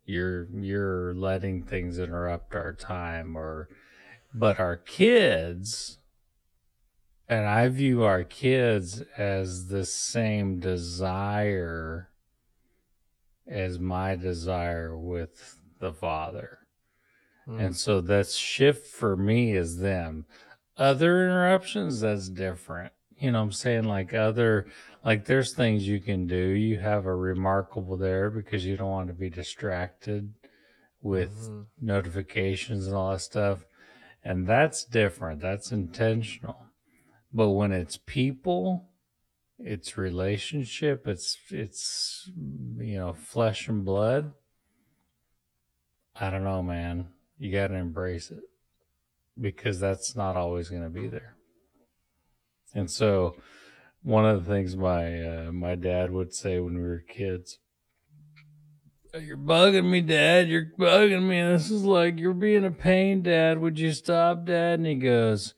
You're you're letting things interrupt our time or but our kids, and I view our kids as the same desire as my desire with the father. Mm-hmm. And so that's shift for me is them. Other interruptions, that's different. You know what I'm saying? Like other like there's things you can do. You have a remarkable there because you don't want to be distracted with mm-hmm. notifications and all that stuff. And that's different. That's intentional. But when it's people, it's relationship, it's it's you know, flesh and blood. I don't know, man. You got to embrace it, because that's not always going to be there. And so, one of the things my uh, my dad would say when we were kids, oh, "You're bugging me, Dad. You're bugging me. And this is like you're being a pain, Dad. Would you stop, Dad?" And he goes,